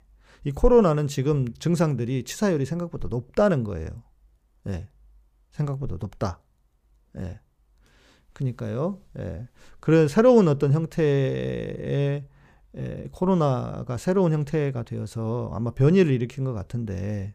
이 코로나는 지금 증상들이 치사율이 생각보다 높다는 거예요. 예. 네. 생각보다 높다. 예. 네. 그니까요. 네. 그런 새로운 어떤 형태의 코로나가 새로운 형태가 되어서 아마 변이를 일으킨 것 같은데